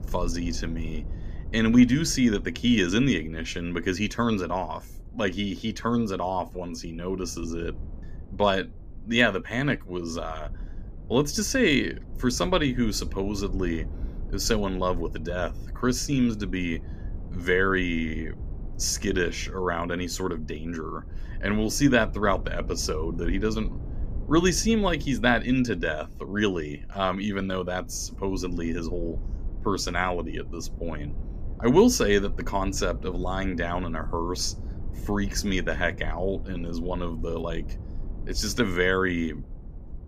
fuzzy to me and we do see that the key is in the ignition because he turns it off like he he turns it off once he notices it but yeah the panic was uh well, let's just say for somebody who supposedly is so in love with the death chris seems to be very skittish around any sort of danger, and we'll see that throughout the episode. That he doesn't really seem like he's that into death, really. Um, even though that's supposedly his whole personality at this point, I will say that the concept of lying down in a hearse freaks me the heck out and is one of the like it's just a very